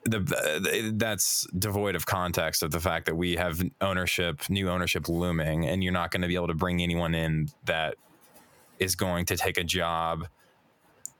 the that's devoid of context of the fact that we have ownership, new ownership looming, and you're not going to be able to bring anyone in that is going to take a job